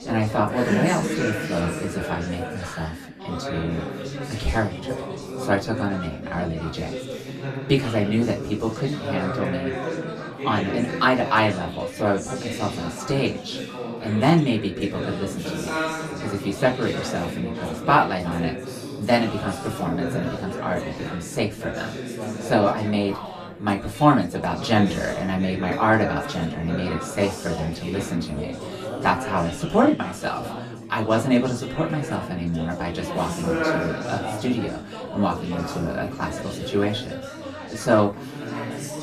And I thought, well, the way I'll stay afloat is if I make myself into a character. So I took on a name, Our Lady J, because I knew that people couldn't handle me on an eye-to-eye level. So I would put myself on a stage. And then maybe people could listen to me. Because if you separate yourself and you put a spotlight on it, then it becomes performance and it becomes art and it becomes safe for them. So I made my performance about gender and I made my art about gender and I made it safe for them to listen to me. That's how I supported myself. I wasn't able to support myself anymore by just walking into a studio and walking into a classical situation. So